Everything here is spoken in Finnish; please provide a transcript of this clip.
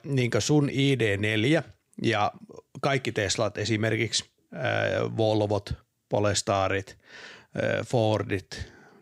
niin kuin sun ID4 ja kaikki Teslat esimerkiksi, ää, Volvot, Polestarit, ää, Fordit,